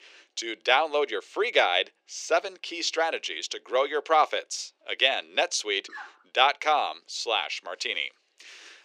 to download your free guide, seven key strategies to grow your profits. Again, netsuite.com slash martini.